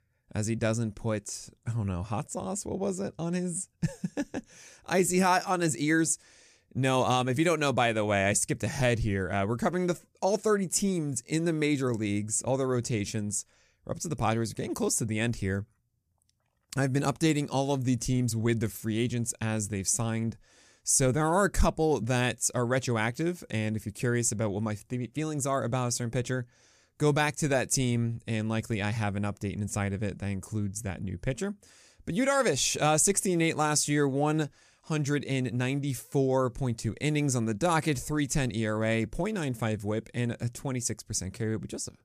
as he doesn't put i don't know hot sauce what was it on his icy hot on his ears no, um, if you don't know, by the way, I skipped ahead here. Uh, we're covering the, all 30 teams in the major leagues, all the rotations. We're up to the Padres. We're getting close to the end here. I've been updating all of the teams with the free agents as they've signed. So there are a couple that are retroactive. And if you're curious about what my th- feelings are about a certain pitcher, go back to that team. And likely I have an update inside of it that includes that new pitcher. But you Darvish, 16 uh, 8 last year, won. 194.2 innings on the docket, 310 ERA, 0.95 whip, and a 26% carry, with just a